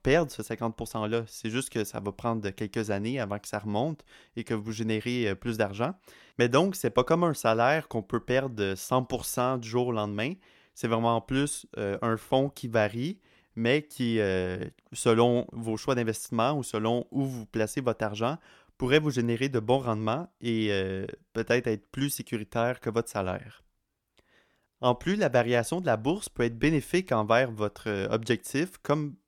perdre ce 50 %-là. C'est juste que ça va prendre quelques années avant que ça remonte et que vous générez plus d'argent. Mais donc, ce n'est pas comme un salaire qu'on peut perdre 100 du jour au lendemain. C'est vraiment plus euh, un fonds qui varie, mais qui, euh, selon vos choix d'investissement ou selon où vous placez votre argent, pourrait vous générer de bons rendements et euh, peut-être être plus sécuritaire que votre salaire. En plus, la variation de la bourse peut être bénéfique envers votre objectif comme